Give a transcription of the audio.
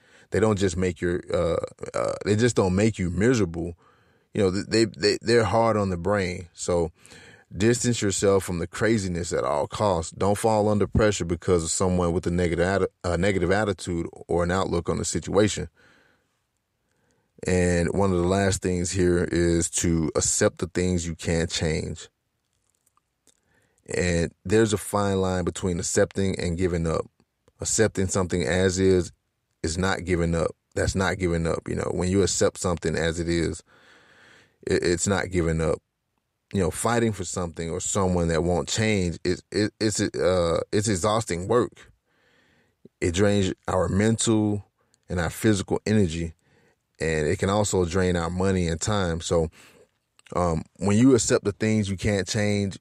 They don't just make your uh, uh, they just don't make you miserable. You know, they, they they're hard on the brain. So distance yourself from the craziness at all costs. Don't fall under pressure because of someone with a negative a negative attitude or an outlook on the situation. And one of the last things here is to accept the things you can't change. And there's a fine line between accepting and giving up, accepting something as is is not giving up that's not giving up you know when you accept something as it is it's not giving up you know fighting for something or someone that won't change it it's uh it's exhausting work it drains our mental and our physical energy and it can also drain our money and time so um when you accept the things you can't change